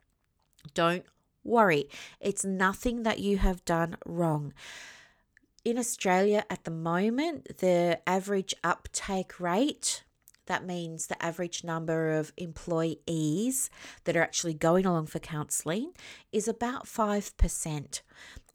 Don't worry, it's nothing that you have done wrong. In Australia at the moment, the average uptake rate, that means the average number of employees that are actually going along for counseling, is about 5%.